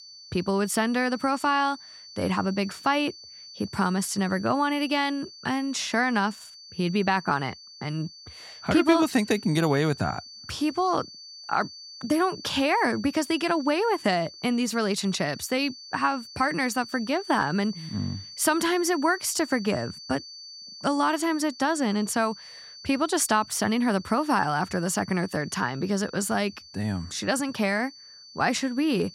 People would send her the profile. They'd have a big fight. He'd promise to never go on it again. And sure enough, he'd be back on it. And how people, do people think they can get away with that? People are. They don't care because they get away with it in these relationships. They have partners that forgive them and mm. sometimes it works to forgive, but a lot of times it doesn't. And so people just stopped sending her the profile after the second or third time because it was like, damn, she doesn't care, why should we?